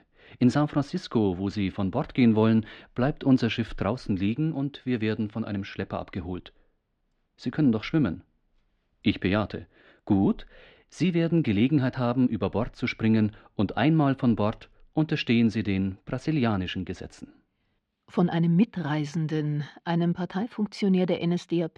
In San Francisco, wo Sie von Bord gehen wollen, bleibt unser Schiff draußen liegen und wir werden von einem Schlepper abgeholt. Sie können doch schwimmen? Ich bejahte. Gut, Sie werden Gelegenheit haben, über Bord zu springen, und einmal von Bord unterstehen Sie den brasilianischen Gesetzen. Von einem Mitreisenden, einem Parteifunktionär der NSDAP,